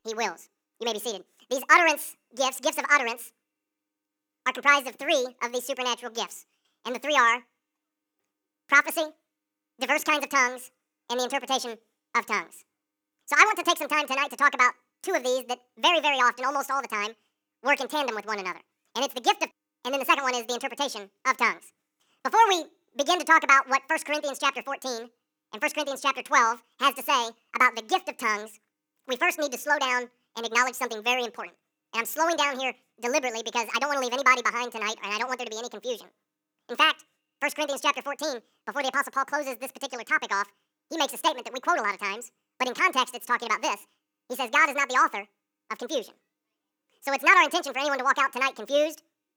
he wills. You may be seated. These utterance gifts, gifts of utterance, are comprised of three of these supernatural gifts. And the three are prophecy, diverse kinds of tongues, and the interpretation of tongues. So I want to take some time tonight to talk about two of these that very very often almost all the time work in tandem with one another and it's the gift of and then the second one is the interpretation of tongues before we begin to talk about what 1 Corinthians chapter 14 and 1 Corinthians chapter 12 has to say about the gift of tongues we first need to slow down and acknowledge something very important and i'm slowing down here Deliberately, because I don't want to leave anybody behind tonight and I don't want there to be any confusion. In fact, 1 Corinthians chapter 14, before the Apostle Paul closes this particular topic off, he makes a statement that we quote a lot of times, but in context, it's talking about this. He says, God is not the author of confusion. So it's not our intention for anyone to walk out tonight confused